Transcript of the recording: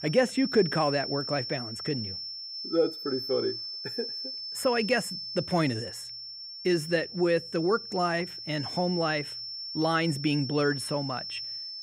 I guess you could call that work-life balance, couldn't you? That's pretty funny. so I guess the point of this is that with the work life and home life lines being blurred so much,